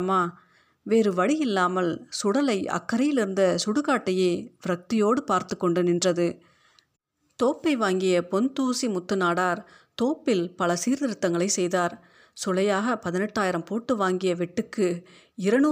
வேறு இல்லாமல் சுடலை அக்கறையிலிருந்த சுடுகாட்டையே விரக்தியோடு பார்த்து கொண்டு நின்றது தோப்பை வாங்கிய பொன்தூசி முத்து நாடார் தோப்பில் பல சீர்திருத்தங்களை செய்தார் சுளையாக பதினெட்டாயிரம் போட்டு வாங்கிய வெட்டுக்கு